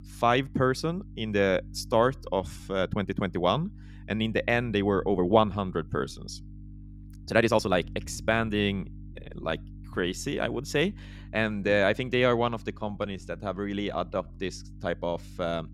five person in the start of uh, 2021. And in the end, they were over 100 persons so that is also like expanding like crazy i would say and uh, i think they are one of the companies that have really adopted this type of